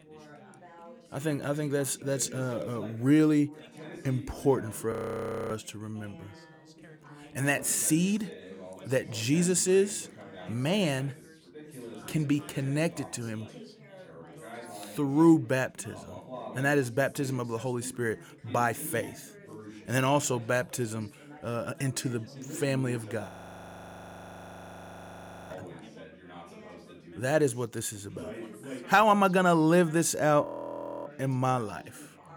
I think I think that's that's uh, really important for us to remember, and that seed that jesus' is, man can be connected to him through baptism and that is baptism of the holy spirit by faith and then also baptism uh, into the family of god that is what this is about how am i going to live this out in my life